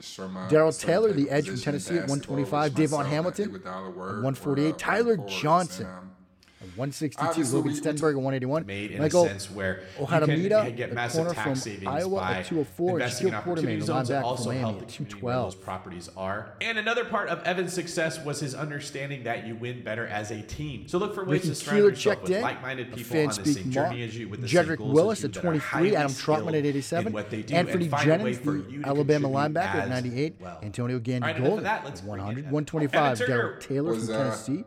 Daryl Taylor, the edge from Tennessee at 125. Davon Hamilton. At 148. Tyler Johnson at 162. Logan Stenberg at 181. Michael Oharamita, the corner from Iowa at 204. And Shaquille Quarterman, the linebacker from Miami at 212. Ricky Keeler checked in, a fan speak mock. Jedrick Willis at 23. Adam Trotman at 87. Anthony Jennings, the Alabama linebacker at 98. Antonio Gandy Golden at 100. 125. Daryl Taylor from Tennessee.